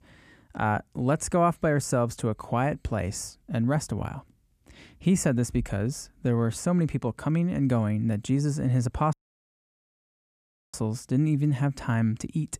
Uh, let's go off by ourselves to a quiet place and rest a while. He said this because there were so many people coming and going that Jesus and his apostles didn't even have time to eat.